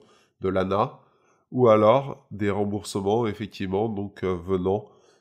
de l'ANA ou alors des remboursements effectivement donc, euh, venant